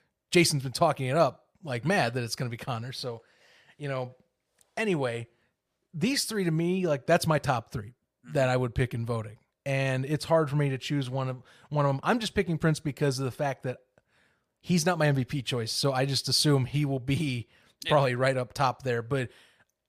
Jason's been talking it up like mad that it's going to be Connor so you know anyway these three to me like that's my top three that I would pick in voting and it's hard for me to choose one of one of them I'm just picking Prince because of the fact that he's not my MVP choice so I just assume he will be probably yeah. right up top there but